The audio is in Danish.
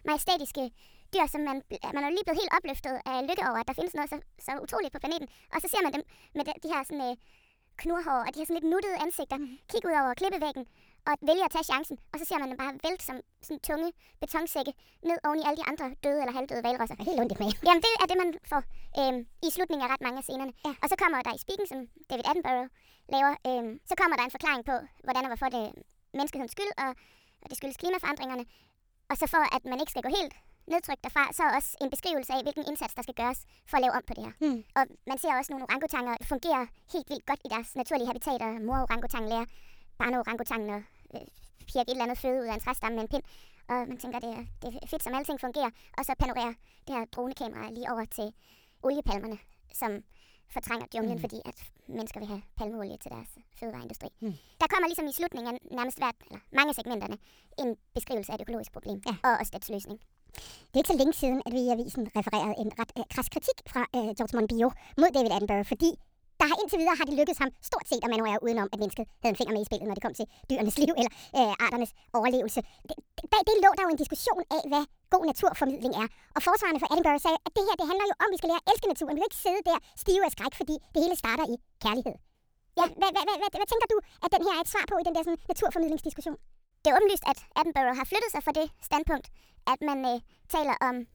majestætiske dyr, som man... Man er jo lige blevet helt opløftet af lykke over, at der findes noget så, så utroligt på planeten, og så ser man dem med de, de her sådan ø, knurhår og de her sådan lidt nuttede ansigter, mm. kigge ud over klippevæggen, og vælge at tage chancen og så ser man dem bare vælt som sådan tunge betongsække ned oven i alle de andre døde eller halvdøde valrusser. Det er helt ondtigt med. Jamen, det er det, man får øhm, i slutningen af ret mange af scenerne. Ja. Og så kommer der i spikken, som David Attenborough laver, øhm, så kommer der en forklaring på, hvordan og hvorfor det er menneskehedens skyld, og, og det skyldes klimaforandringerne. Og så for, at man ikke skal gå helt Nedtryk derfra, så også en beskrivelse af, hvilken indsats, der skal gøres for at lave om på det her. Mm. Og man ser også nogle orangutanger fungere helt vildt godt i deres naturlige habitater. Mor-orangutangen lærer, Barn-orangutangen øh, piger et eller andet føde ud af en træstamme med en pind. Og man tænker, det er, det er fedt, som alting fungerer, og så panorerer det her dronekamera lige over til oliepalmerne som fortrænger djunglen, mm. fordi at mennesker vil have palmeolie til deres fødevareindustri. Mm. Der kommer ligesom i slutningen af nærmest hvert eller mange segmenterne en beskrivelse af et økologisk problem ja. og også dets løsning. Det er jo ikke så længe siden, at vi i Avisen refererede en ret kras kritik fra George Monbiot mod David Attenborough, fordi der har indtil videre har det lykkedes ham stort set at manøvrere udenom, at mennesket havde en finger med i spillet, når det kom til dyrenes liv eller øh, arternes overlevelse. Det, det, bag det lå der jo en diskussion af, hvad god naturformidling er. Og forsvarerne for Edinburgh sagde, at det her det handler jo om, at vi skal lære at elske naturen. Vi kan ikke sidde der stive af skræk, fordi det hele starter i kærlighed. Ja, H- hvad-, hvad-, hvad-, hvad-, hvad-, hvad hvad tænker du at den her er et svar på i den der sådan naturformidlingsdiskussion? Det er åbenlyst at Attenborough har flyttet sig fra det standpunkt at man øh, taler om